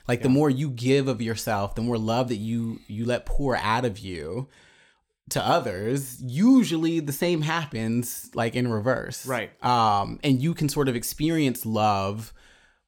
Like yeah. the more you give of yourself, the more love that you you let pour out of you to others, usually the same happens, like in reverse. Right. Um, and you can sort of experience love